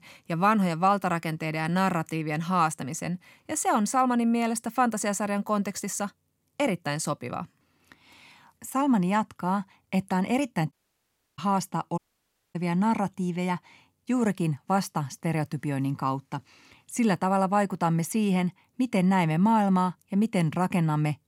ja vanhojen valtarakenteiden ja narratiivien haastamisen. Ja se on Salmanin mielestä fantasiasarjan kontekstissa erittäin sopivaa. Salmani jatkaa, että on erittäin haastaa olemassa olevia narratiiveja juurikin vastastereotypioinnin kautta. Sillä tavalla vaikutamme siihen, miten näemme maailmaa ja miten rakennamme